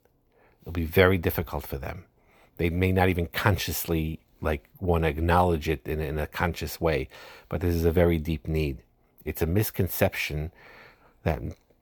it'll be very difficult for them they may not even consciously like want to acknowledge it in, in a conscious way but this is a very deep need it's a misconception that